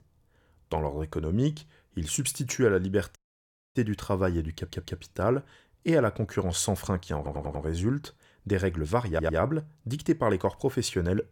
dans l'ordre économique il substitue à la liberté illimitée du travail et du capital et à la concurrence sans frein qui en résulte des règles variables dictées par les corps professionnels